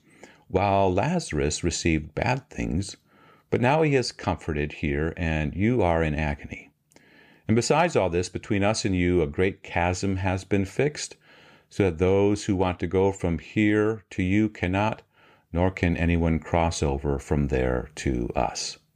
while Lazarus received bad things. But now he is comforted here and you are in agony. And besides all this, between us and you, a great chasm has been fixed so that those who want to go from here to you cannot, nor can anyone cross over from there to us.